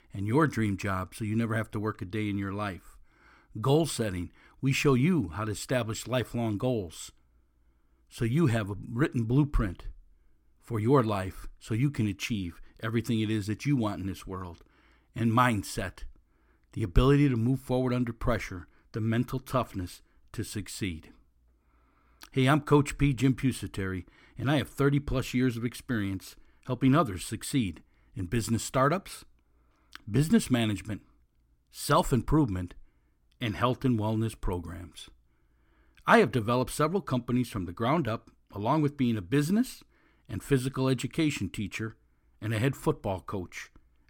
and your dream job so you never have to work a day in your life. Goal setting. We show you how to establish lifelong goals so you have a written blueprint for your life so you can achieve everything it is that you want in this world. And mindset. The ability to move forward under pressure, the mental toughness to succeed. Hey, I'm Coach P. Jim Pusateri, and I have 30 plus years of experience helping others succeed in business startups, business management, self improvement, and health and wellness programs. I have developed several companies from the ground up, along with being a business and physical education teacher and a head football coach